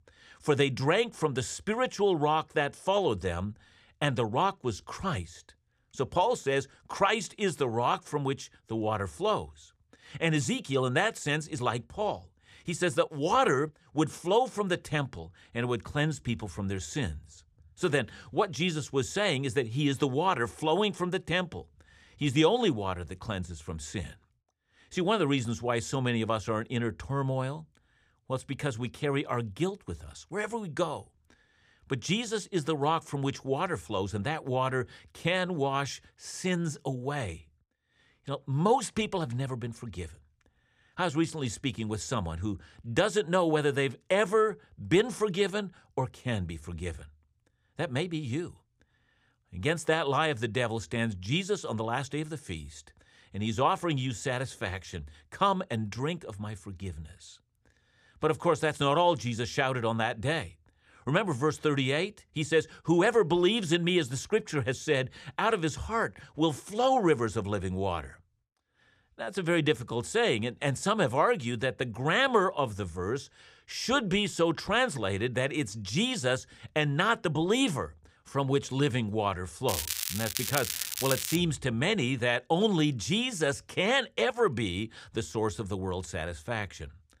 For they drank from the spiritual rock that followed them, and the rock was Christ. So Paul says, Christ is the rock from which the water flows. And Ezekiel, in that sense, is like Paul. He says that water would flow from the temple and would cleanse people from their sins. So then, what Jesus was saying is that he is the water flowing from the temple, he's the only water that cleanses from sin. See one of the reasons why so many of us are in inner turmoil, well, it's because we carry our guilt with us wherever we go. But Jesus is the rock from which water flows and that water can wash sins away. You know, most people have never been forgiven. I was recently speaking with someone who doesn't know whether they've ever been forgiven or can be forgiven. That may be you. Against that lie of the devil stands Jesus on the last day of the feast. And he's offering you satisfaction. Come and drink of my forgiveness. But of course, that's not all Jesus shouted on that day. Remember verse 38? He says, Whoever believes in me, as the scripture has said, out of his heart will flow rivers of living water. That's a very difficult saying, and some have argued that the grammar of the verse should be so translated that it's Jesus and not the believer. From which living water flows. And that's because, well, it seems to many that only Jesus can ever be the source of the world's satisfaction.